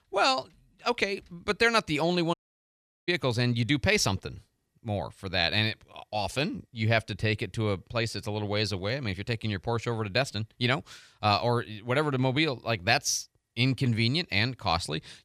well okay but they're not the only ones vehicles and you do pay something more for that and it, often you have to take it to a place that's a little ways away i mean if you're taking your porsche over to destin you know uh, or whatever to mobile like that's Inconvenient and costly.